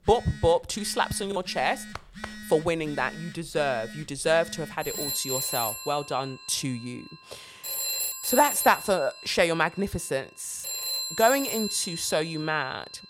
Bop, bop, two slaps on your chest for winning that you deserve you deserve to have had it all to yourself well done to you so that's that for share your magnificence going into so you mad